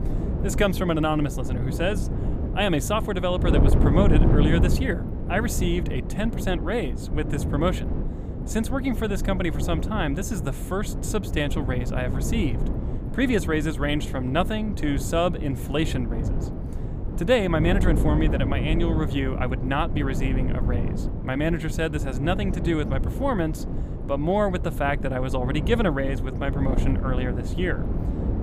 This comes from an anonymous listener who says, "I am a software developer that was promoted earlier this year. I received a 10% raise with this promotion." Since working for this company for some time, this is the first substantial raise I have received. Previous raises ranged from nothing to sub inflation raises. Today, my manager informed me that at my annual review, I would not be receiving a raise. My manager said this has nothing to do with my performance, but more with the fact that I was already given a raise with my promotion earlier this year.